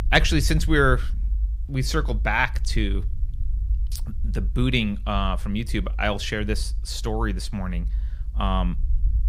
actually, since we we're, we circled back to the booting uh, from YouTube, I'll share this story this morning. Um,